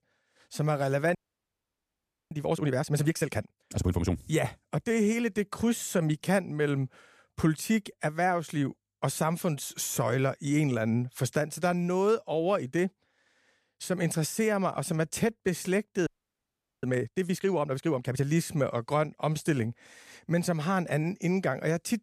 som er relevant i vores univers, men som vi ikke selv kan. Altså på information? Ja, og det er hele det kryds, som I kan mellem politik, erhvervsliv og samfundssøjler i en eller anden forstand. Så der er noget over i det som interesserer mig, og som er tæt beslægtet med det, vi skriver om, når vi skriver om kapitalisme og grøn omstilling, men som har en anden indgang. Og jeg har